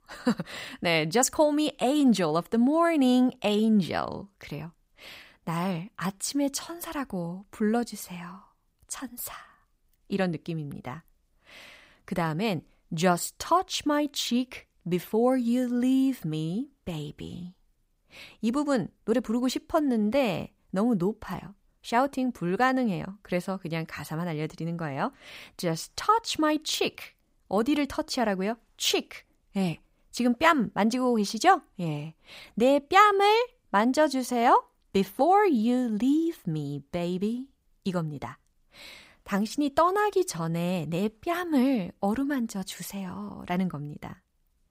네, just call me angel of the morning angel. 그래요. 날 아침의 천사라고 불러주세요. 천사 이런 느낌입니다. 그 다음엔 just touch my cheek before you leave me, baby. 이 부분 노래 부르고 싶었는데 너무 높아요. 샤우팅 불가능해요. 그래서 그냥 가사만 알려드리는 거예요. Just touch my cheek. 어디를 터치하라고요? Cheek. 예, 네. 지금 뺨 만지고 계시죠? 예, 네. 내 뺨을 만져주세요. Before you leave me, baby. 이겁니다. 당신이 떠나기 전에 내 뺨을 어루만져 주세요.라는 겁니다.